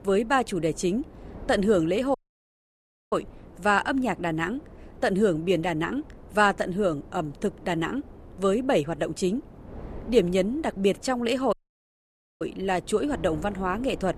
với 3 chủ đề chính, tận hưởng lễ hội và âm nhạc Đà Nẵng, tận hưởng biển Đà Nẵng và tận hưởng ẩm thực Đà Nẵng với 7 hoạt động chính. Điểm nhấn đặc biệt trong lễ hội là chuỗi hoạt động văn hóa nghệ